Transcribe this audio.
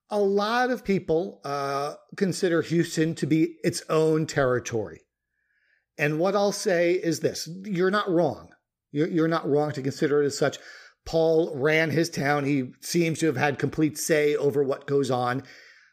a lot of people uh, consider Houston to be its own territory. And what I'll say is this. You're not wrong. You're, you're not wrong to consider it as such. Paul ran his town. He seems to have had complete say over what goes on.